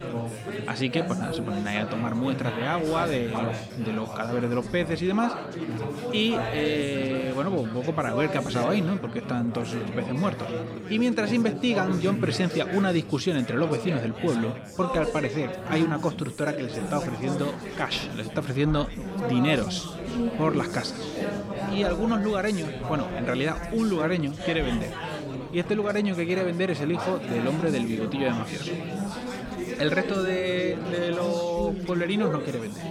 Así que, pues nada, se ponen ahí a tomar muestras de agua, de los, de los cadáveres de los peces y demás. Y eh, bueno, un poco para ver qué ha pasado ahí, ¿no? Porque están todos esos peces muertos. Y mientras investigan, John presencia una discusión entre los vecinos del pueblo, porque al parecer hay una constructora que les está ofreciendo cash, les está ofreciendo dineros por las casas. Y algunos lugareños, bueno, en realidad un lugareño quiere vender. Y este lugareño que quiere vender es el hijo del hombre del bigotillo de mafioso. El resto de, de los pueblerinos no quiere vender.